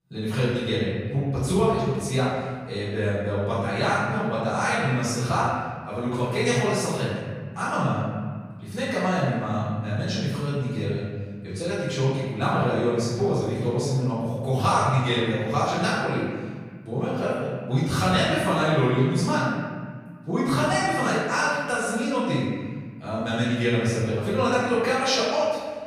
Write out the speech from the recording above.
לנבחרת ניגריה. הוא פצוע, יש לו פציעה uh, בארובת העין, הוא עם מסכה, אבל הוא כבר כן יכול לשחק. אממה, לפני כמה ימים, מה, מאמן של נבחרת ניגריה, יוצא לתקשורת, כי כולם הרי היו על הסיפור הזה, ויקטור רוסימן הוא הכוכב ניגרי, הכוכב של נפולי. והוא אומר, חבר'ה, הוא התחנן בפניי לא להיות מוזמן. הוא התחנן בפניי, אל תזמין אותי. Uh, המאמן ניגרי מספר, אפילו נתתי לו כמה שעות